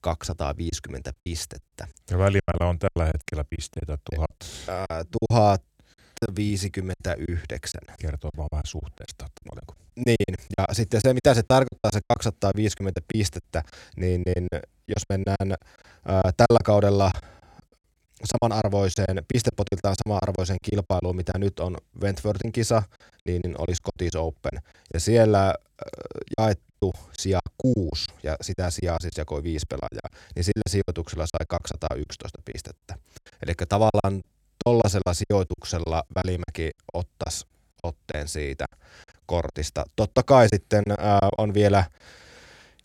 250 pistettä. Ja Välimäellä on tällä hetkellä pisteitä 1000. 259. Kertoo vaan vähän suhteesta, että paljonko... Niin, ja sitten se mitä se tarkoittaa se 250 pistettä, niin, niin jos mennään äh, tällä kaudella samanarvoiseen, pistepotiltaan samanarvoiseen kilpailuun, mitä nyt on Wentworthin kisa, niin, niin olisi kotis open. Ja siellä äh, jaettu sijaa kuusi, ja sitä sijaa siis jakoi viisi pelaajaa, niin sillä sijoituksella sai 211 pistettä. Eli tavallaan Tollaisella sijoituksella välimäki ottaisi otteen siitä kortista. Totta kai sitten ää, on vielä